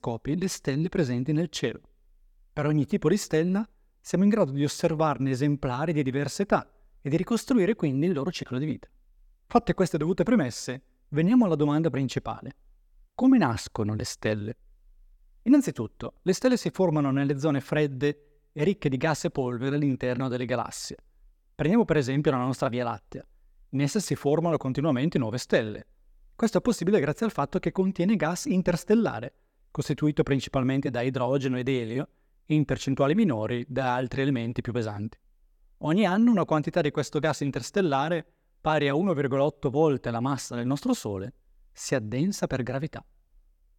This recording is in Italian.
le stelle presenti nel cielo. Per ogni tipo di stella siamo in grado di osservarne esemplari di diverse età e di ricostruire quindi il loro ciclo di vita. Fatte queste dovute premesse, veniamo alla domanda principale. Come nascono le stelle? Innanzitutto, le stelle si formano nelle zone fredde e ricche di gas e polvere all'interno delle galassie. Prendiamo per esempio la nostra Via Lattea. essa si formano continuamente nuove stelle. Questo è possibile grazie al fatto che contiene gas interstellare, costituito principalmente da idrogeno ed elio, in percentuali minori da altri elementi più pesanti. Ogni anno una quantità di questo gas interstellare, pari a 1,8 volte la massa del nostro Sole, si addensa per gravità.